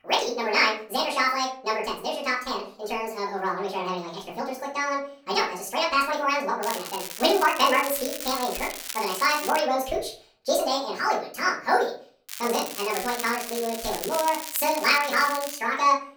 Ricky, number nine, Xander Shoffley, number ten. So there's your top ten in terms of overall. I want to make sure I don't have any like extra filters clicked on. I don't. That's just straight up past 24 rounds what we're looking at. Then Wyndham Clark, Ben Martin, Speth, Cantley, and Kirk are the next five. Rory Rose Cooch, Jason Day, and Hollywood. Tom Hoagie comes in at number 20. Connors, Fleetwood, Taylor Moore, se Lowry, Hovland, Straka,